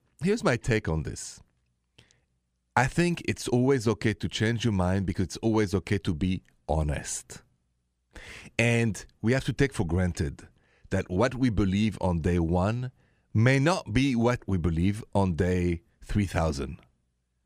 here's my take on this. I think it's always okay to change your mind because it's always okay to be honest. And we have to take for granted that what we believe on day one may not be what we believe on day 3000,